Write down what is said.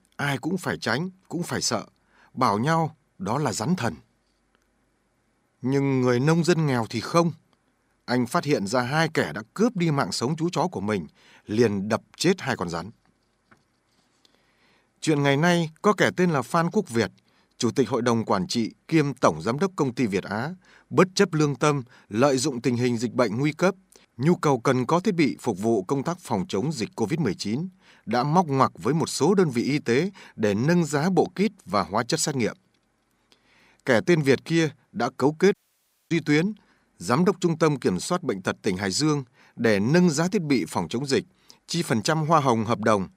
ai cũng phải tránh cũng phải sợ bảo nhau đó là rắn thần nhưng người nông dân nghèo thì không anh phát hiện ra hai kẻ đã cướp đi mạng sống chú chó của mình, liền đập chết hai con rắn. Chuyện ngày nay có kẻ tên là Phan Quốc Việt, chủ tịch hội đồng quản trị kiêm tổng giám đốc công ty Việt Á, Bất chấp lương tâm, lợi dụng tình hình dịch bệnh nguy cấp, nhu cầu cần có thiết bị phục vụ công tác phòng chống dịch Covid-19, đã móc ngoặc với một số đơn vị y tế để nâng giá bộ kit và hóa chất xét nghiệm. Kẻ tên Việt kia đã cấu kết Duy Tuyến Giám đốc Trung tâm Kiểm soát Bệnh tật tỉnh Hải Dương để nâng giá thiết bị phòng chống dịch, chi phần trăm hoa hồng hợp đồng,